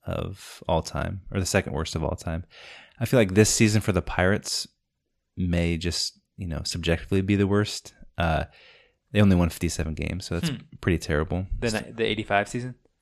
of all time, or the second worst of all time. I feel like this season for the Pirates may just, you know, subjectively be the worst. Uh, they only won 57 games, so that's hmm. pretty terrible. The, it's, the 85 season?